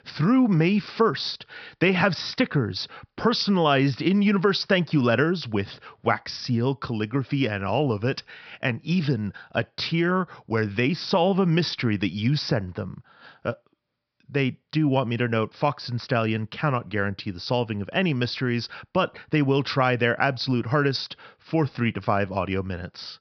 through May 1st. They have stickers, personalized in universe thank you letters with wax seal, calligraphy, and all of it, and even a tier where they solve a mystery that you send them. Uh, they do want me to note Fox and Stallion cannot guarantee the solving of any mysteries, but they will try their absolute hardest for three to five audio minutes.